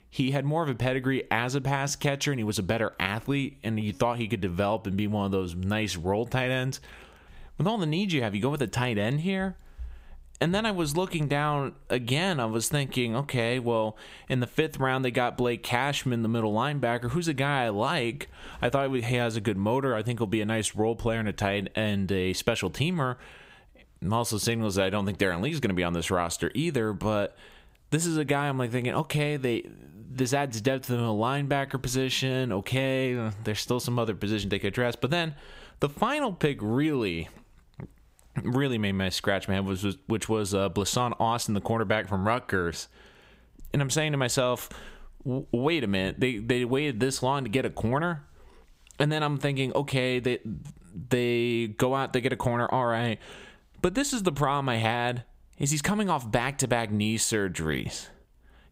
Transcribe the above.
he had more of a pedigree as a pass catcher, and he was a better athlete, and you thought he could develop and be one of those nice roll tight ends. With all the needs you have, you go with a tight end here? And then I was looking down again. I was thinking, okay, well, in the fifth round, they got Blake Cashman, the middle linebacker, who's a guy I like, I thought he, was, he has a good motor. I think he'll be a nice role player and a tight and a special teamer. Also signals that I don't think Darren Lee is going to be on this roster either, but this is a guy I'm like thinking, "Okay, they this adds depth to the linebacker position. Okay, there's still some other position they could address. But then the final pick really really made my scratch my head which was, was uh, Blasón Austin the cornerback from Rutgers. And I'm saying to myself, w- "Wait a minute, they they waited this long to get a corner?" And then I'm thinking, okay, they they go out, they get a corner, alright. But this is the problem I had, is he's coming off back-to-back knee surgeries.